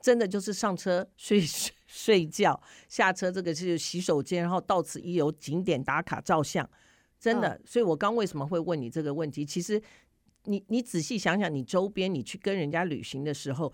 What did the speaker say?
真的就是上车睡、okay. 睡觉，下车这个是洗手间，然后到此一游景点打卡照相，真的。哦、所以我刚为什么会问你这个问题？其实你你仔细想想，你周边你去跟人家旅行的时候